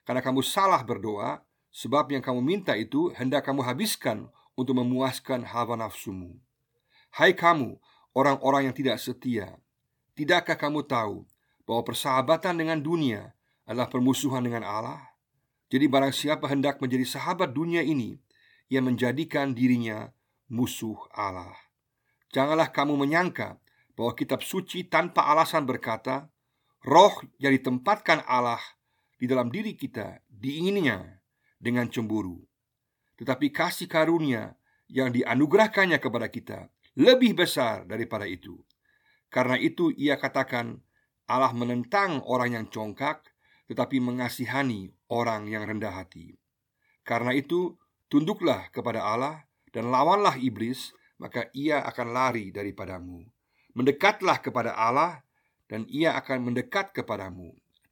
Karena kamu salah berdoa Sebab yang kamu minta itu Hendak kamu habiskan Untuk memuaskan hawa nafsumu Hai kamu Orang-orang yang tidak setia Tidakkah kamu tahu Bahwa persahabatan dengan dunia Adalah permusuhan dengan Allah Jadi barang siapa hendak menjadi sahabat dunia ini ia menjadikan dirinya Musuh Allah Janganlah kamu menyangka Bahwa kitab suci tanpa alasan berkata Roh yang ditempatkan Allah di dalam diri kita diinginnya dengan cemburu Tetapi kasih karunia yang dianugerahkannya kepada kita Lebih besar daripada itu Karena itu ia katakan Allah menentang orang yang congkak Tetapi mengasihani orang yang rendah hati Karena itu tunduklah kepada Allah Dan lawanlah iblis Maka ia akan lari daripadamu Mendekatlah kepada Allah dan ia akan mendekat kepadamu.